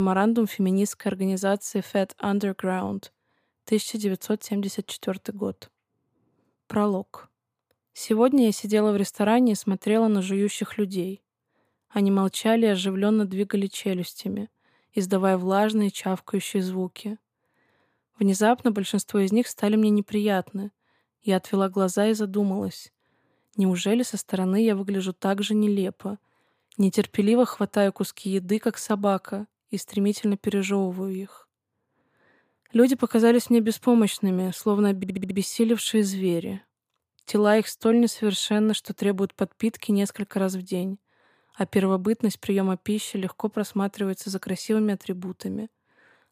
феминистской организации Fat Underground. 1974 год. Пролог. Сегодня я сидела в ресторане и смотрела на жующих людей. Они молчали и оживленно двигали челюстями, издавая влажные чавкающие звуки. Внезапно большинство из них стали мне неприятны. Я отвела глаза и задумалась. Неужели со стороны я выгляжу так же нелепо? Нетерпеливо хватаю куски еды, как собака, и стремительно пережевываю их. Люди показались мне беспомощными, словно обессилившие звери. Тела их столь несовершенны, что требуют подпитки несколько раз в день, а первобытность приема пищи легко просматривается за красивыми атрибутами,